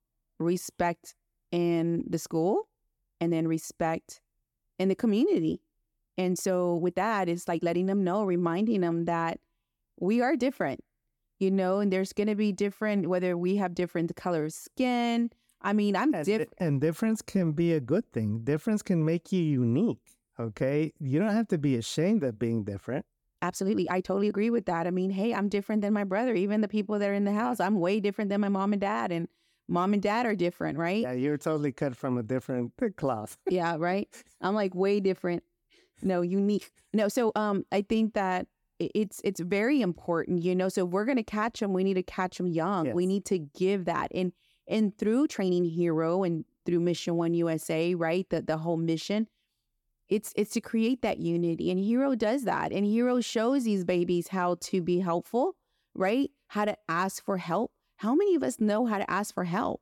respect in the school, and then respect in the community and so with that it's like letting them know reminding them that we are different you know and there's going to be different whether we have different color of skin i mean i'm yes, different and difference can be a good thing difference can make you unique okay you don't have to be ashamed of being different absolutely i totally agree with that i mean hey i'm different than my brother even the people that are in the house i'm way different than my mom and dad and Mom and Dad are different, right? Yeah, you're totally cut from a different cloth. yeah, right. I'm like way different. No, unique. No, so um, I think that it's it's very important, you know. So if we're gonna catch them. We need to catch them young. Yes. We need to give that and and through training Hero and through Mission One USA, right? The the whole mission, it's it's to create that unity. And Hero does that. And Hero shows these babies how to be helpful, right? How to ask for help. How many of us know how to ask for help?